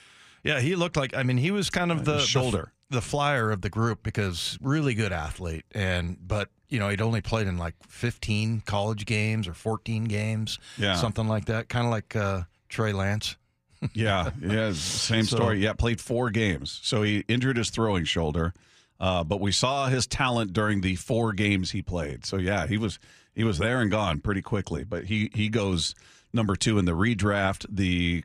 yeah, he looked like. I mean, he was kind of yeah, the, shoulder. the the flyer of the group because really good athlete. And but you know, he'd only played in like fifteen college games or fourteen games, yeah. something like that. Kind of like uh, Trey Lance. yeah, yeah, same story. Yeah, played four games, so he injured his throwing shoulder. Uh, but we saw his talent during the four games he played. So yeah, he was he was there and gone pretty quickly. But he he goes. Number two in the redraft, the